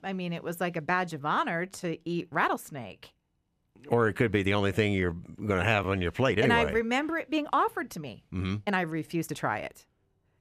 I mean, it was like a badge of honor to eat rattlesnake, or it could be the only thing you're going to have on your plate. anyway. And I remember it being offered to me, mm-hmm. and I refused to try it.